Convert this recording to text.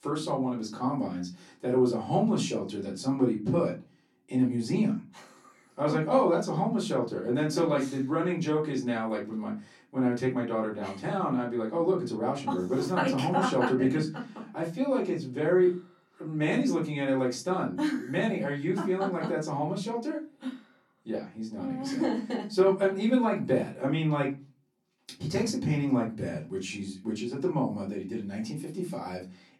saw one of his combines that it was a homeless shelter that somebody put in a museum. I was like, oh, that's a homeless shelter. And then so, like, the running joke is now, like, when, my, when I would take my daughter downtown, I'd be like, oh, look, it's a Rauschenberg. Oh, but it's not, it's a homeless God, shelter I because know. I feel like it's very, Manny's looking at it like stunned. Manny, are you feeling like that's a homeless shelter? Yeah, he's nodding his head. so, and even like bed. I mean, like he takes a painting like bed, which is which is at the MoMA that he did in 1955,